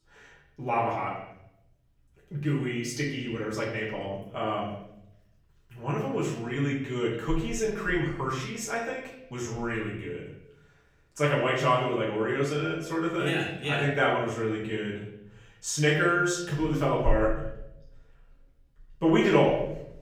lava hot gooey sticky whatever it's like napalm um one of them was really good cookies and cream hershey's i think was really good it's like a white chocolate with like oreos in it sort of thing yeah, yeah. i think that one was really good snickers completely fell apart but we did all of them